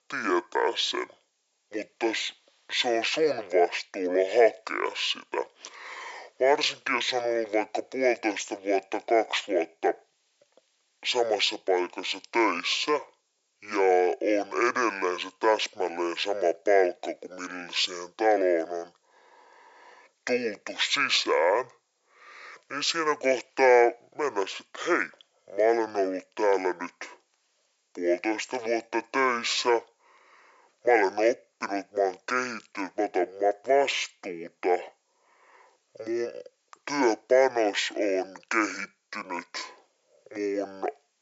tietää sen, mutta se on sun vastuulla hakea sitä. Varsinkin, jos on ollut vaikka puolitoista vuotta, kaksi vuotta samassa paikassa töissä ja on edelleen se täsmälleen sama palkka kuin millä siihen taloon on tultu sisään, niin siinä kohtaa mennään sitten, hei, mä olen ollut täällä nyt puolitoista vuotta töissä, mä olen oppinut, mä oon kehittynyt, mä otan vastuuta, mun työpanos on kehittynyt – MUN